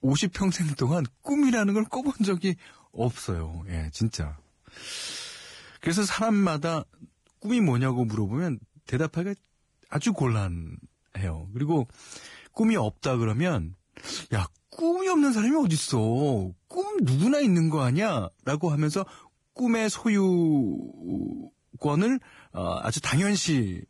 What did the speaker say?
50평생 동안 꿈이라는 걸 꿔본 적이 없어요. 예, 네, 진짜. 그래서 사람마다 꿈이 뭐냐고 물어보면 대답하기가 아주 곤란해요. 그리고 꿈이 없다 그러면, 야, 꿈이 없는 사람이 어딨어? 꿈 누구나 있는 거아니야 라고 하면서 꿈의 소유권을 아주 당연시